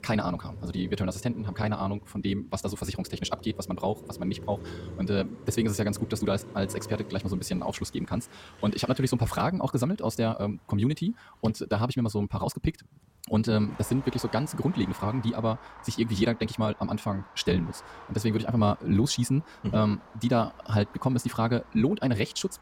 keine Ahnung haben. Also die virtuellen Assistenten haben keine Ahnung von dem, was da so versicherungstechnisch abgeht, was man braucht, was man nicht braucht. Und äh, deswegen ist es ja ganz gut, dass du da als, als Experte gleich mal so ein bisschen Aufschluss geben kannst. Und ich habe natürlich so ein paar Fragen auch gesammelt aus der ähm, Community. Und da habe ich mir mal so ein paar rausgepickt. Und ähm, das sind wirklich so ganz grundlegende Fragen, die aber sich irgendwie jeder, denke ich mal, am Anfang stellen muss. Und deswegen würde ich einfach mal losschießen, mhm. ähm, die da halt gekommen ist, die Frage, lohnt ein Rechtsschutz,